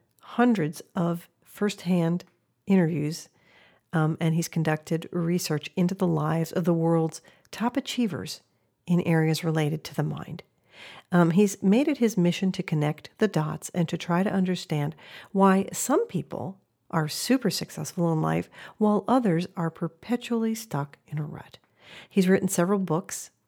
hundreds of firsthand interviews um, and he's conducted research into the lives of the world's top achievers in areas related to the mind. Um, he's made it his mission to connect the dots and to try to understand why some people are super successful in life while others are perpetually stuck in a rut. He's written several books